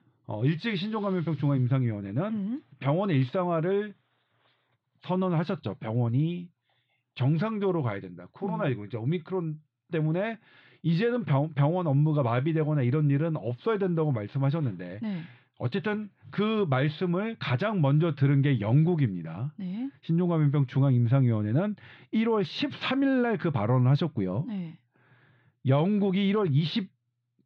일찍 신종감염병 중환임상위원회는 음. 병원의 일상화를 선언하셨죠. 병원이 정상적으로 가야 된다. 코로나이9 이제 오미크론. 때문에 이제는 병, 병원 업무가 마비되거나 이런 일은 없어야 된다고 말씀하셨는데 네. 어쨌든 그 말씀을 가장 먼저 들은 게 영국입니다. 네. 신종감염병중앙임상위원회는 1월 13일날 그 발언을 하셨고요. 네. 영국이 1월 20